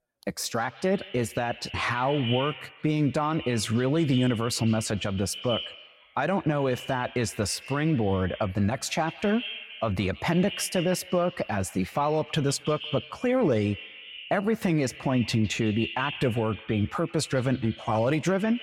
extracted is that how work being done is really the universal message of this book. I don't know if that is the springboard of the next chapter, of the appendix to this book, as the follow up to this book, but clearly. Everything is pointing to the act of work being purpose driven and quality driven.